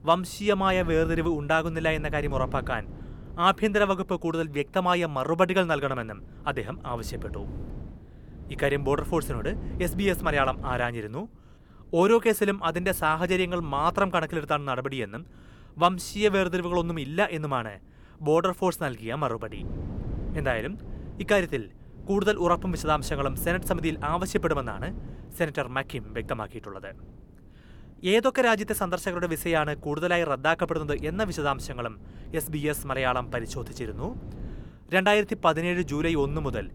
വംശീയമായ വേർതിരിവ് ഉണ്ടാകുന്നില്ല എന്ന കാര്യം ഉറപ്പാക്കാൻ ആഭ്യന്തര വകുപ്പ് കൂടുതൽ വ്യക്തമായ മറുപടികൾ നൽകണമെന്നും അദ്ദേഹം ആവശ്യപ്പെട്ടു ഇക്കാര്യം border ഫോഴ്സിനോട് S B S Malayalam ആരാഞ്ഞിരുന്നു ഓരോ കേസിലും അതിന്റെ സാഹചര്യങ്ങൾ മാത്രം കണക്കിലെടുത്താണ് നടപടിയെന്നും വംശീയ വേർതിരിവുകളൊന്നും ഇല്ല എന്നുമാണ് ബോർഡർ ഫോഴ്സ് നൽകിയ മറുപടി എന്തായാലും ഇക്കാര്യത്തിൽ കൂടുതൽ ഉറപ്പും വിശദാംശങ്ങളും സെനറ്റ് സമിതിയിൽ ആവശ്യപ്പെടുമെന്നാണ് സെനറ്റർ മാക്കിം വ്യക്തമാക്കിയിട്ടുള്ളത് ഏതൊക്കെ രാജ്യത്തെ സന്ദർശകരുടെ വിസയാണ് കൂടുതലായി റദ്ദാക്കപ്പെടുന്നത് എന്ന വിശദാംശങ്ങളും എസ് എസ് മലയാളം പരിശോധിച്ചിരുന്നു രണ്ടായിരത്തി പതിനേഴ് ജൂലൈ ഒന്ന് മുതൽ